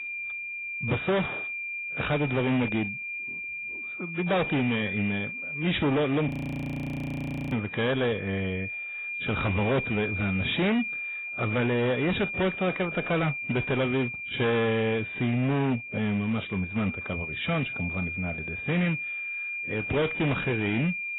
בסוף אחד הדברים נגיד, דיברתי עם, עם מישהו, לא, לא ניכנס ספציפיים וכאלה של חברות ואנשים, אבל יש את פרויקט הרכבת הקלה בתל אביב, שסיימו ממש לא מזמן את הקו הראשון, שכמובן נבנה על ידי סינים. פרויקטים אחרים,